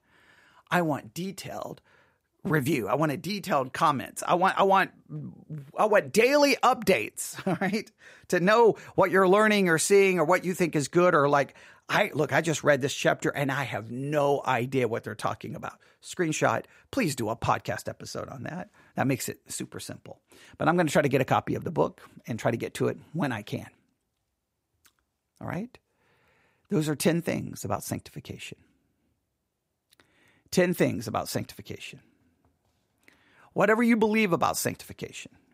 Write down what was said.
I want detailed review. I want a detailed comments. I want I want I want daily updates, all right? To know what you're learning or seeing or what you think is good or like I look, I just read this chapter and I have no idea what they're talking about. Screenshot, please do a podcast episode on that. That makes it super simple. But I'm going to try to get a copy of the book and try to get to it when I can. All right? Those are 10 things about sanctification. 10 things about sanctification. Whatever you believe about sanctification,